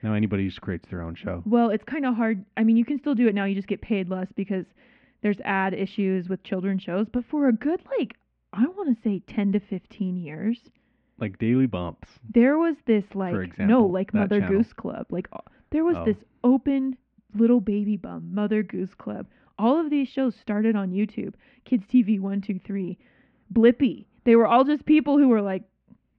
Now anybody just creates their own show. Well, it's kinda hard. I mean, you can still do it now, you just get paid less because there's ad issues with children's shows, but for a good like I want to say ten to fifteen years, like daily bumps. There was this like, example, no, like Mother Goose Club. Like uh, there was oh. this open little baby bum, Mother Goose Club. All of these shows started on YouTube, Kids TV, One Two Three, Blippy. They were all just people who were like,